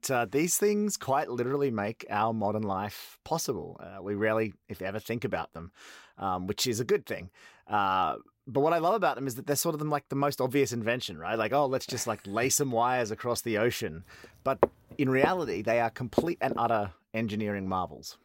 uh, these things quite literally make our modern life possible. Uh, we rarely, if ever, think about them, um, which is a good thing. Uh, but what I love about them is that they're sort of like the most obvious invention, right? Like, oh, let's just like lay some wires across the ocean. But in reality, they are complete and utter engineering marvels.